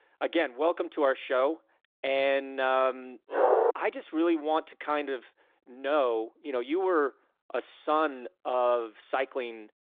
again welcome to our show and um, i just really want to kind of know you know you were a son of cycling